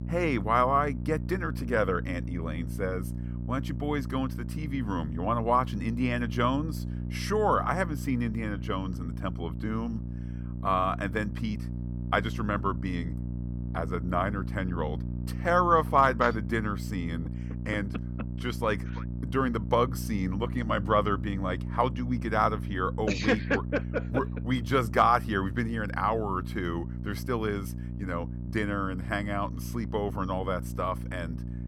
Hey, while I get dinner together, Aunt Elaine says, why don't you boys go into the TV room? You want to watch an Indiana Jones? Sure. I haven't seen Indiana Jones in the Temple of Doom. Uh, and then Pete, I just remember being, as a nine or 10 year old, terrified by the dinner scene and just like. During the bug scene, looking at my brother being like, "How do we get out of here?" Oh wait, we're, we're, We just got here. We've been here an hour or two. There still is, you know, dinner and hangout and sleepover and all that stuff. And